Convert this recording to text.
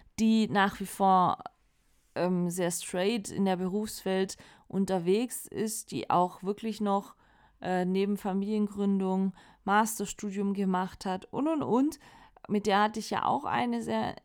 die nach wie vor ähm, sehr straight in der Berufswelt unterwegs ist, die auch wirklich noch äh, neben Familiengründung Masterstudium gemacht hat und und und mit der hatte ich ja auch eine sehr